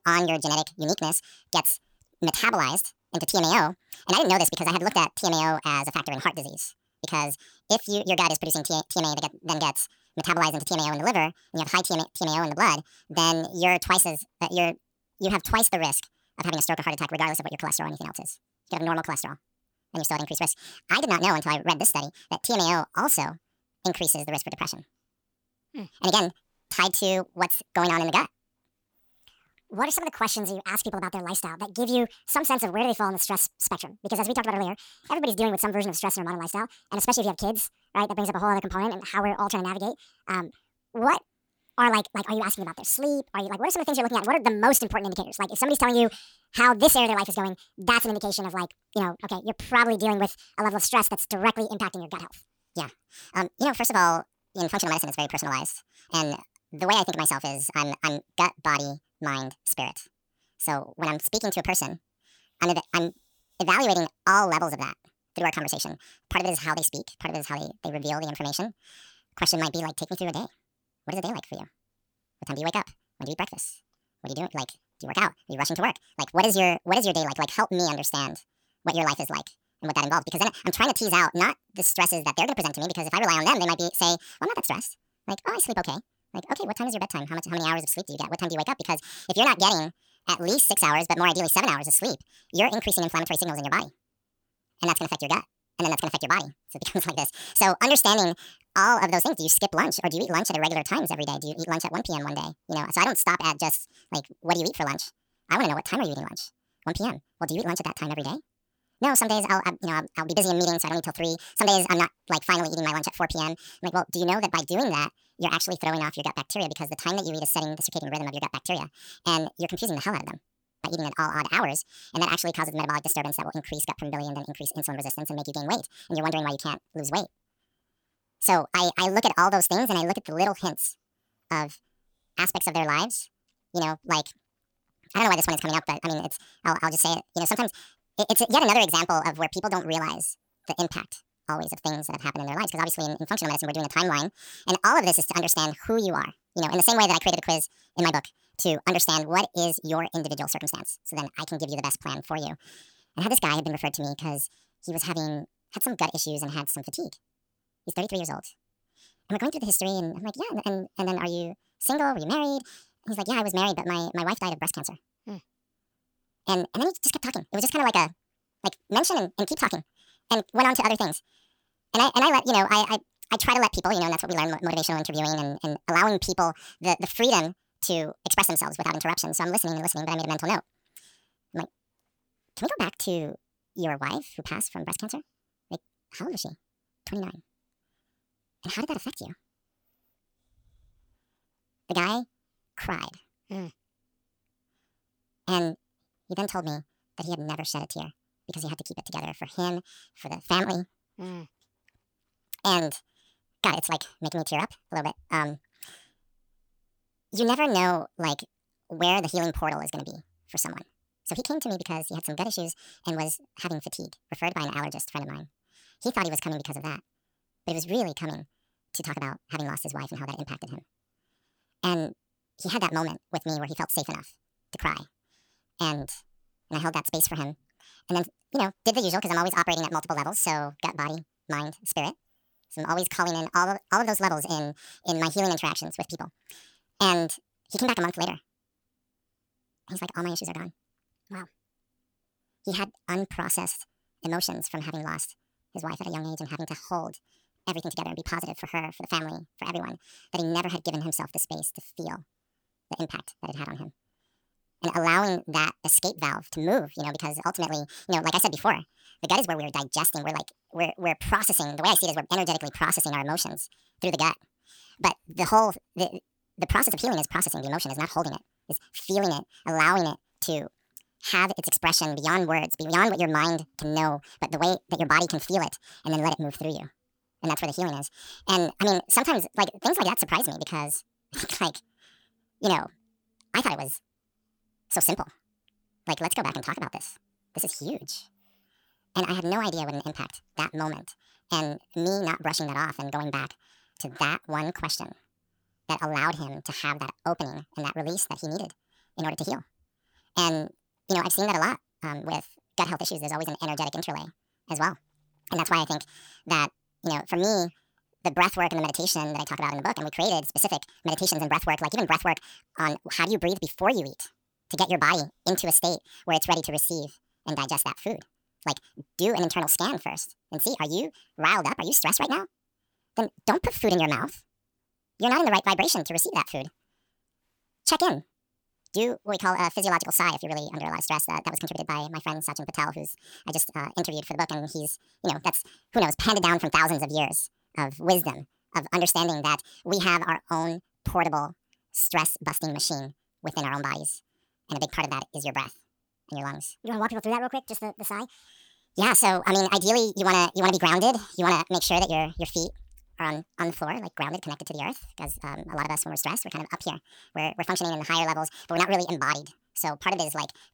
on your genetic uniqueness, gets metabolized into TMAO. And I didn't know this because I had looked at TMAO as a factor in heart disease, because if you, your gut is producing TMA that get, then gets metabolized into TMAO in the liver, and you have high TMA, TMAO in the blood, then you're twice as, uh, you're, you have twice the risk of having a stroke or heart attack, regardless of what your cholesterol or anything else is. You could have normal cholesterol, and you're still at increased risk. I did not know until I read this study that TMAO also increases the risk for depression and again tied to what's going on in the gut what are some of the questions that you ask people about their lifestyle that give you some sense of where do they fall in the stress spectrum because as we talked about earlier everybody's dealing with some version of stress in our modern lifestyle and especially if you have kids right that brings up a whole other component and how we're all trying to navigate um, what are like like are you asking about their sleep? Are you like what are some of the things you're looking at and what are the most important indicators? Like if somebody's telling you how this area of their life is going, that's an indication of like you know okay you're probably dealing with a level of stress that's directly impacting your gut health. Yeah, um, you know first of all, in functional medicine, it's very personalized, and the way I think of myself is I'm I'm gut body. Mind, spirit. So, when I'm speaking to a person, I'm ev- I'm evaluating all levels of that through our conversation. Part of it is how they speak. Part of it is how they they reveal the information. Question might be like, "Take me through a day. What is a day like for you? What time do you wake up? When do you eat breakfast? What are you doing? Like, do you work out? Are you rushing to work?" like what is your what is your day like like help me understand what your life is like and what that involves because then I'm trying to tease out not the stresses that they're going to present to me because if I rely on them they might be say well I'm not that stressed like oh I sleep okay like okay what time is your bedtime how much how many hours of sleep do you get what time do you wake up because if you're not getting at least 6 hours but more ideally 7 hours of sleep you're increasing inflammatory signals in your body and that's going to affect your gut and then that's going to affect your body so it becomes like this so understanding all of those things do you skip lunch or do you eat lunch at irregular times every day do you eat lunch at 1 p.m one day you know so i don't stop at just like what do you eat for lunch i want to know what time are you eating lunch 1 p.m well do you eat lunch at that time every day no, some days I'll, I, you know, I'll, I'll be busy in meetings, so I don't eat till three. Some days I'm not like finally eating my lunch at four p.m. I'm like, well, do you know that by doing that, you're actually throwing off your gut bacteria because the time that you eat is setting the circadian rhythm of your gut bacteria, and you're confusing the hell out of them by eating at all odd hours. And that actually causes metabolic disturbance that will increase gut permeability and then increase insulin resistance and make you gain weight. And you're wondering why you can't lose weight. So I I look at all those things and I look at the little hints of aspects of their lives. You know, like I don't know why this one is coming up, but I mean, it's. I'll I'll just say it. You know, sometimes. It's yet another example of where people don't realize the impact always of things that have happened in their lives. Because obviously, in, in functional medicine, we're doing a timeline. And all of this is to understand who you are. You know, in the same way that I created a quiz in my book to understand what is your individual circumstance. So then I can give you the best plan for you. And I had this guy had been referred to me because he was having. Had some gut issues and had some fatigue. He's thirty three years old, and we're going through the history. and I'm like, yeah, and and and then, are you single? Were you married? And he's like, yeah, I was married, but my my wife died of breast cancer. Hmm. and And then he just kept talking. It was just kind of like a, like mention and and keep talking, and went on to other things. And I and I let you know, I I i try to let people you know and that's what we learn motivational interviewing and, and allowing people the, the freedom to express themselves without interruption so i'm listening and listening but i made a mental note i'm like can we go back to your wife who passed from breast cancer like how old was she 29 and how did that affect you The guy cried. Mm. And he then told me that he had never shed a tear because he had to keep it together for him, for the family. Mm. And God, it's like making me tear up a little bit. Um, you never know, like, where the healing portal is going to be for someone. So he came to me because he had some gut issues and was having fatigue, referred by an allergist friend of mine. He thought he was coming because of that, but he was really coming to talk about having lost his wife and how that impacted him. And he had that moment with me where he felt safe enough to cry. And and I held that space for him, and then, you know, did the usual because I'm always operating at multiple levels. So gut, body, mind, spirit. So I'm always calling in all of, all of those levels in in my healing interactions with people. And he came back a month later, and he's like, "All my issues are gone." Wow. He had unprocessed. Emotions from having lost his wife at a young age and having to hold everything together and be positive for her, for the family, for everyone, that he never had given himself the space to feel the impact that it had on him. And allowing that escape valve to move, you know, because ultimately, you know, like I said before, the gut is where we're digesting, we're like, we're, we're processing the way i see it is we're energetically processing our emotions through the gut but the whole the the process of healing is processing the emotion is not holding it is feeling it allowing it to have its expression beyond words beyond what your mind can know but the way that your body can feel it and then let it move through you and that's where the healing is. And I mean, sometimes like things like that surprise me because I think, like, you know, I thought it was so simple. Like, let's go back and talk about this. This is huge. And I had no idea what an impact that moment and me not brushing that off and going back. To that one question that allowed him to have that opening and that release that he needed in order to heal. And, you know, I've seen that a lot um, with gut health issues. There's always an energetic interlay as well. And that's why I think that, you know, for me, the breath work and the meditation that I talk about in the book, and we created specific. Meditations and breath work, like even breath work on how do you breathe before you eat to get your body into a state where it's ready to receive and digest that food. Like, do an internal scan first and see are you riled up? Are you stressed right now? Then don't put food in your mouth. You're not in the right vibration to receive that food. Check in do what we call a physiological sigh if you're really under a lot of stress uh, that was contributed by my friend sachin patel who's i just uh, interviewed for the book and he's you know that's who knows panned down from thousands of years of wisdom of understanding that we have our own portable stress busting machine within our own bodies and a big part of that is your breath in your lungs. You want to walk people through that real quick, just the the sigh. Yeah, so I mean, ideally, you wanna you wanna be grounded. You wanna make sure that your your feet are on on the floor, like grounded, connected to the earth. Because um, a lot of us, when we're stressed, we're kind of up here, we're we're functioning in the higher levels, but we're not really embodied. So part of it is like